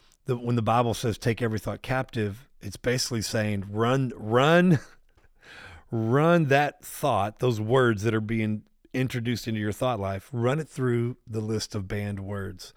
the, when the Bible says take every thought captive, it's basically saying run, run, Run that thought, those words that are being introduced into your thought life, Run it through the list of banned words.